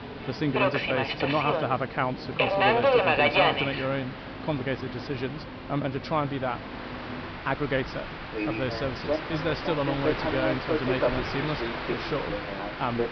the single interface to not have to have accounts across all of those different things, to not have to make your own complicated decisions, um, and to try and be that aggregator of those services. Is there still a long way to go in terms of making that seamless for sure? Yeah. Um.